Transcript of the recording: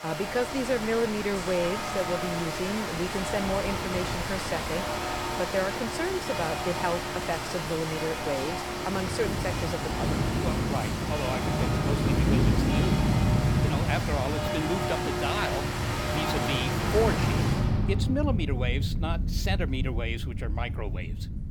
because these are millimeter waves that we'll be using, we can send more information per second. But there are concerns about the health effects of millimeter waves among certain sectors of the public. Well, right. Although I think that's mostly because it's new you know, after all, it's been moved up the dial vis-à-vis 4g. it's millimeter waves, not centimeter waves, which are microwaves.